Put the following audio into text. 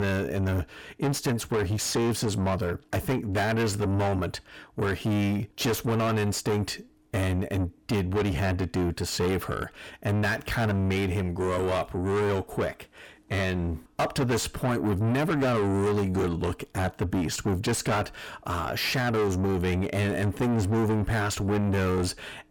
the in the instance where he saves his mother i think that is the moment where he just went on instinct and, and did what he had to do to save her. And that kind of made him grow up real quick. And up to this point, we've never got a really good look at the beast. We've just got uh, shadows moving and, and things moving past windows